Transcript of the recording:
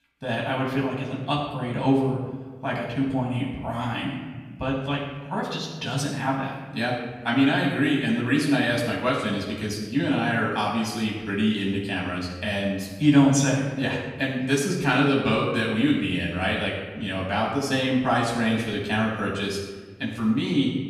that I would feel like is an upgrade over like a 2.8 prime, but like RF just doesn't have that, yeah i mean i agree and the reason i asked my question is because you and i are obviously pretty into cameras and you don't say yeah and this is kind of the boat that we would be in right like you know about the same price range for the camera purchase and for me